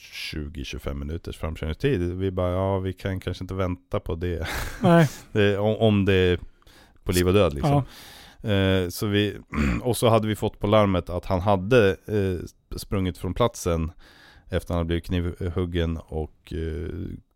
20-25 minuters framkörningstid. Vi bara, ja vi kan kanske inte vänta på det. Nej. det om, om det är på liv och död liksom. Ja. Eh, så vi, och så hade vi fått på larmet att han hade eh, sprungit från platsen. Efter att han hade blivit knivhuggen och eh,